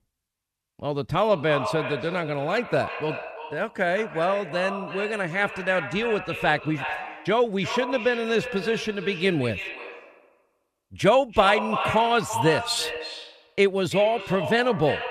Well, the Taliban said that they're not going to like that. Well. Okay, well then we're going to have to now deal with the fact we Joe we shouldn't have been in this position to begin with. Joe Biden caused this. It was all preventable